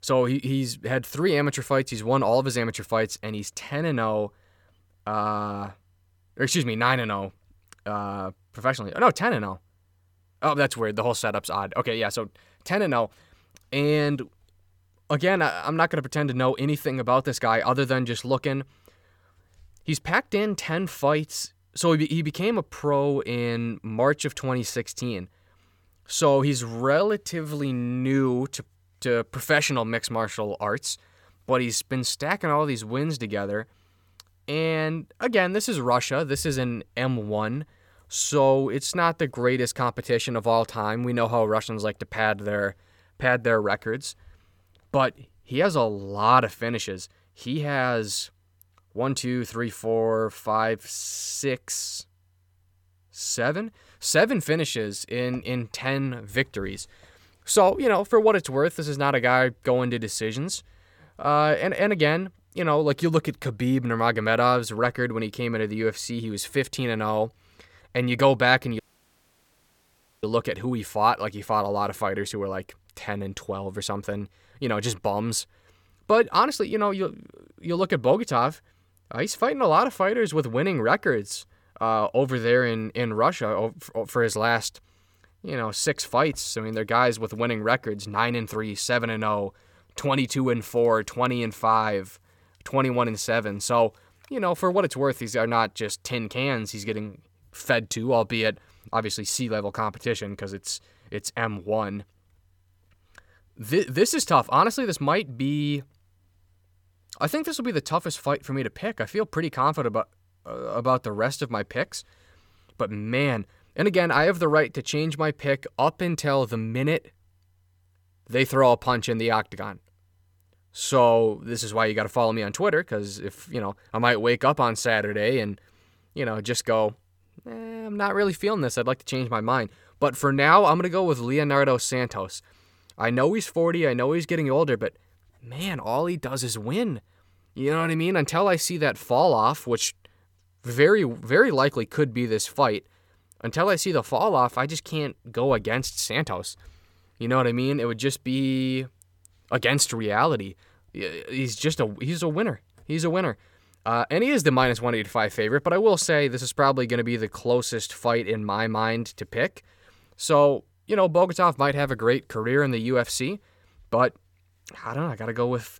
so he's had three amateur fights. He's won all of his amateur fights, and he's ten and zero. Excuse me, nine and zero professionally. Oh, no, ten and zero. Oh, that's weird. The whole setup's odd. Okay, yeah. So ten and zero, and again, I'm not gonna pretend to know anything about this guy other than just looking. He's packed in ten fights. So he he became a pro in March of 2016. So he's relatively new to to professional mixed martial arts, but he's been stacking all these wins together. And again, this is Russia. This is an M1. So it's not the greatest competition of all time. We know how Russians like to pad their pad their records. But he has a lot of finishes. He has one, two, three, four, five, six, seven? Seven finishes in in ten victories. So you know, for what it's worth, this is not a guy going to decisions. Uh, and and again, you know, like you look at Khabib Nurmagomedov's record when he came into the UFC, he was fifteen and zero. And you go back and you look at who he fought. Like he fought a lot of fighters who were like ten and twelve or something. You know, just bums. But honestly, you know, you you look at Bogutov. Uh, he's fighting a lot of fighters with winning records uh, over there in in Russia for his last. You know, six fights. I mean, they're guys with winning records: nine and three, seven and 22 and 20 and 21 and seven. So, you know, for what it's worth, these are not just tin cans he's getting fed to. Albeit, obviously, c level competition because it's it's M one. Th- this is tough, honestly. This might be. I think this will be the toughest fight for me to pick. I feel pretty confident about uh, about the rest of my picks, but man. And again, I have the right to change my pick up until the minute they throw a punch in the octagon. So, this is why you got to follow me on Twitter, because if, you know, I might wake up on Saturday and, you know, just go, "Eh, I'm not really feeling this. I'd like to change my mind. But for now, I'm going to go with Leonardo Santos. I know he's 40, I know he's getting older, but man, all he does is win. You know what I mean? Until I see that fall off, which very, very likely could be this fight until i see the fall off i just can't go against santos you know what i mean it would just be against reality he's just a he's a winner he's a winner uh, and he is the minus 185 favorite but i will say this is probably going to be the closest fight in my mind to pick so you know Bogatov might have a great career in the ufc but i don't know i gotta go with